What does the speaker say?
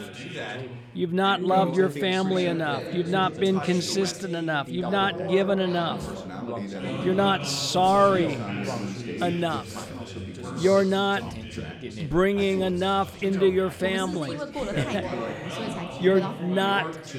You've not loved your family enough. You've not been consistent enough. You've not given enough. You're not sorry enough. You're not bringing enough into your family. You're not